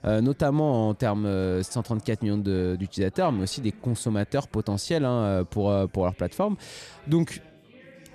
euh, notamment en termes euh, 134 millions de, d'utilisateurs mais aussi des consommateurs potentiels hein, pour pour leur plateforme donc